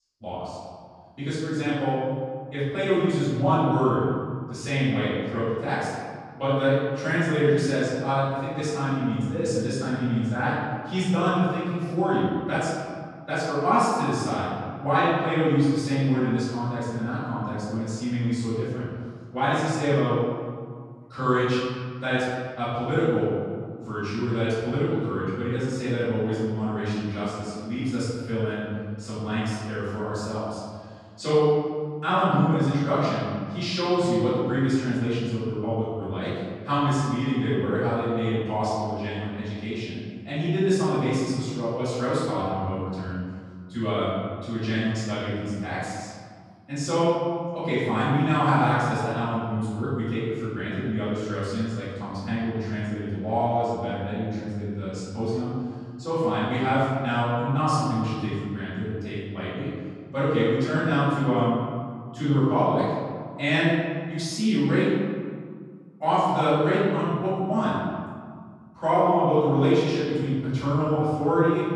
lost. Because, for example, if Plato uses one word the same way throughout the text, but the translator just says, I, I think this time he means this and this time he means that, he's done the thinking for you. That's, that's for us to decide. Why did Plato use the same word in this context and in that context when it's seemingly so different? Why does he say about courage that it's a political virtue or that it's political courage, but he doesn't say that about wisdom, moderation, and justice? He leaves us to fill in some blanks there for ourselves. So, Alan Bloom, in his introduction, he shows you what the previous translations of the Republic were like, how misleading they were, how they made impossible a genuine education. And he did this on the basis of Stra- what Strauss taught him about a return to, uh, to a genuine study of these texts. And so, okay, fine. We now have access to Alan Bloom's work. We take it for granted. And the other Straussians, like Thomas Pangle, who translated the laws, and Bernardetti, who translated the symposium. So, fine. We have now not something we should take for granted or take lightly. But okay, we turn now to. Um, to the republic and you see right off the rate right on book one problem about the relationship between paternal authority